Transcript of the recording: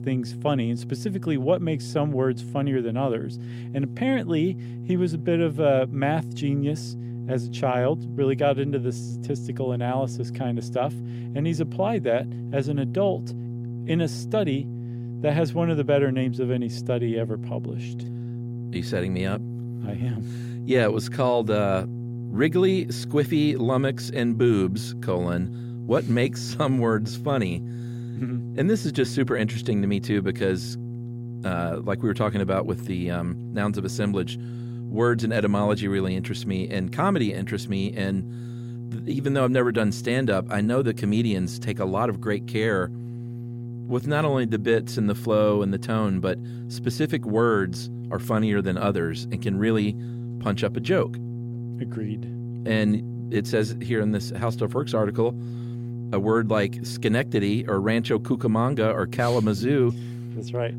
things funny, and specifically what makes some words funnier than others. And apparently, he was a bit of a math genius as a child, really got into the statistical analysis kind of stuff. And he's applied that as an adult in a study that has one of the better names of any study ever published. Are you setting me up? I am. Yeah, it was called. Uh wriggly squiffy lummox and boobs colon what makes some words funny mm-hmm. and this is just super interesting to me too because uh, like we were talking about with the um, nouns of assemblage words and etymology really interest me and comedy interests me and th- even though i've never done stand-up i know that comedians take a lot of great care with not only the bits and the flow and the tone but specific words are funnier than others and can really punch up a joke Agreed. And it says here in this House Works article a word like Schenectady or Rancho Cucamonga or Kalamazoo. That's right.